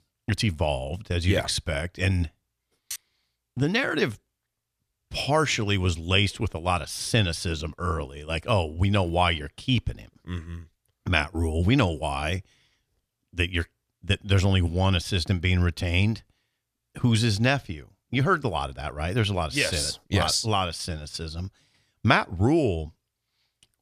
it's evolved as you would yeah. expect, and the narrative partially was laced with a lot of cynicism early, like, "Oh, we know why you're keeping him." Mm-hmm. Matt Rule, we know why that you're that there's only one assistant being retained. Who's his nephew? You heard a lot of that, right? There's a lot of, yes, cynic- yes. Lot, a lot of cynicism. Matt rule